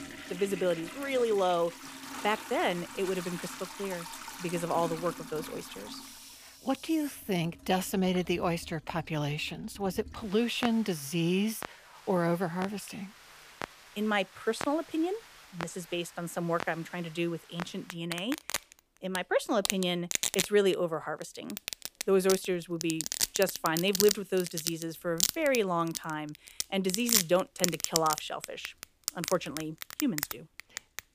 the visibility is really low. Back then, it would have been crystal clear because of all the work of those oysters. What do you think decimated the oyster populations? Was it pollution, disease, or over harvesting? In my personal opinion, and this is based on some work I'm trying to do with ancient DNA, in my personal opinion, it's really over harvesting. Those oysters would be just fine. They've lived with those diseases for a very long time and diseases don't tend to kill off shellfish. Unfortunately, humans do.